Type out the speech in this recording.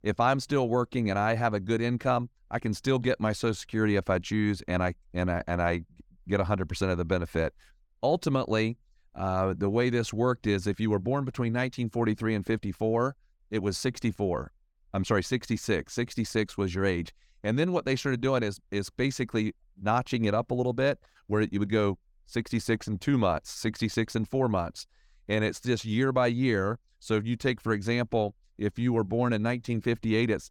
if I'm still working and I have a good income, I can still get my Social Security if I choose, and I and I, and I get 100% of the benefit. Ultimately, uh, the way this worked is if you were born between 1943 and 54, it was 64. I'm sorry, 66. 66 was your age, and then what they started doing is is basically notching it up a little bit where you would go. 66 and two months, 66 and four months. And it's just year by year. So if you take, for example, if you were born in 1958, it's